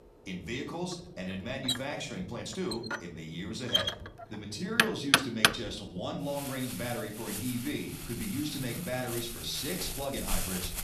In vehicles and in manufacturing plants, too, in the years ahead. The materials used to make just one long range battery for an EV could be used to make batteries for six plug in hybrids